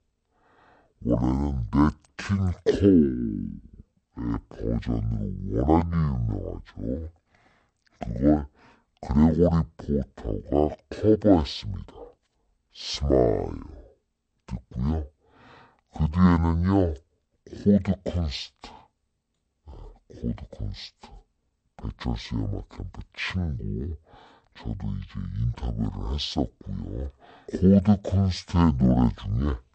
원래는 넷킨 코의 버전으로 워낙 유명하죠. 그걸 그레고리 포터가 커버했습니다. 스마일. 듣고요. 그 뒤에는요, 코드쿤스트. 코드쿤스트. 배철수의 마악 캠프 친구 저도 이제 인터뷰를 했었고요. 코드쿤스트의 노래 중에